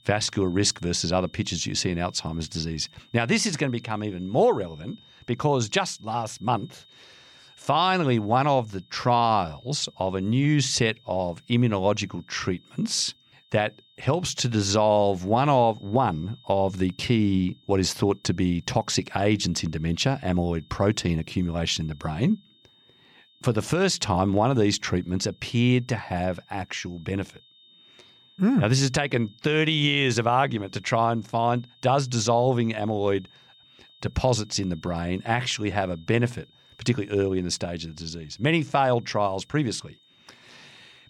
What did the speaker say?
vascular risk versus other pictures you see in Alzheimer's disease. Now, this is going to become even more relevant because just last month, finally, one of the trials of a new set of immunological treatments- that helps to dissolve one of one of the key what is thought to be toxic agents in dementia amyloid protein accumulation in the brain for the first time one of these treatments appeared to have actual benefit mm. now this has taken 30 years of argument to try and find does dissolving amyloid deposits in the brain actually have a benefit particularly early in the stage of the disease many failed trials previously